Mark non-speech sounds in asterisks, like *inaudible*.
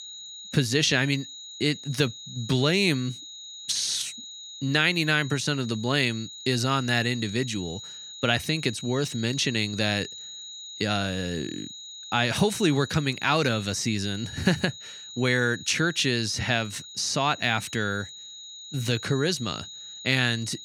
position i mean it the blame 99% of the blame is on that individual but i think it's worth mentioning that uh I, hopefully we're coming out of a season *laughs* where churches have sought after the charisma and